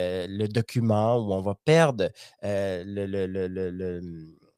le document ou on va perdre euh, le, le, le, le, le.